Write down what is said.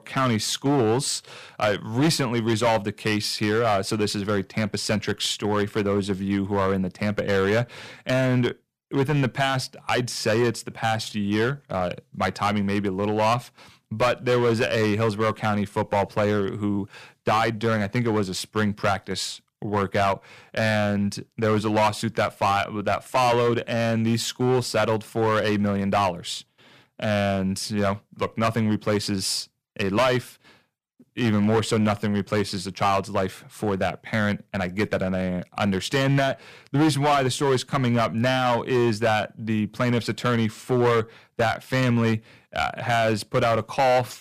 County Schools uh, recently resolved a case here. Uh, so, this is a very Tampa centric story for those of you who are in the Tampa area. And within the past, I'd say it's the past year, uh, my timing may be a little off, but there was a Hillsborough County football player who died during, I think it was a spring practice workout. And there was a lawsuit that, fo- that followed, and the school settled for a million dollars. And you know, look, nothing replaces a life, even more so, nothing replaces a child's life for that parent. And I get that, and I understand that. The reason why the story is coming up now is that the plaintiff's attorney for that family uh, has put out a call